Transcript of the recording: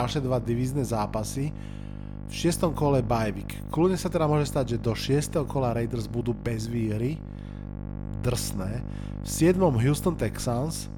dva divízne zápasy. V šiestom kole Bajvik. Kľudne sa teda môže stať, že do šiestého kola Raiders budú bez výhry. Drsné. V siedmom Houston Texans.